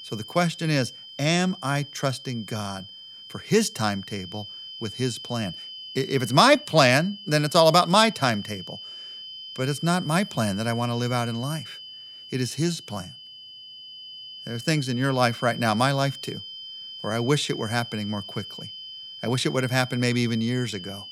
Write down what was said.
So the question is, am I trusting God for His timetable with His plan? If it's my plan, then it's all about my timetable, but it's not my plan that I want to live out in life. It is His plan. There are things in your life right now, my life too, where I wish it were happening more quickly. I wish it would have happened maybe even years ago.